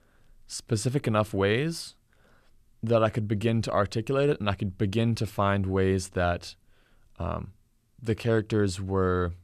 specific enough ways that I could begin to articulate it, and I could begin to find ways that um, the characters were